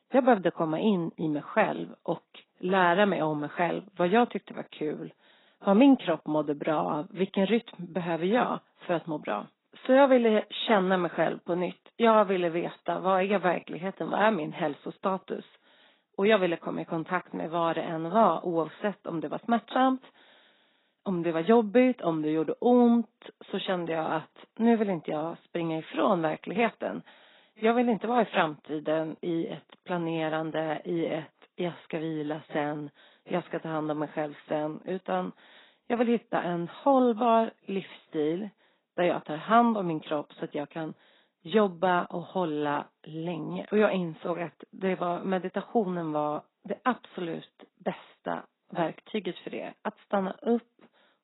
Jag behövde komma in i mig själv och lära mig om mig själv, vad jag tyckte var kul. Vad min kropp mådde bra av, vilken rytm behöver jag för att må bra? Så jag ville känna mig själv på nytt. Jag ville veta, vad är verkligheten? Vad är min hälsostatus? Och jag ville komma i kontakt med vad det än var, oavsett om det var smärtsamt, om det var jobbigt, om det gjorde ont. Så kände jag att nu vill inte jag springa ifrån verkligheten. Jag vill inte vara i framtiden i ett planerande i ett jag ska vila sen, jag ska ta hand om mig själv sen utan jag vill hitta en hållbar livsstil där jag tar hand om min kropp så att jag kan jobba och hålla länge. Och jag insåg att det var, meditationen var det absolut bästa verktyget för det. Att stanna upp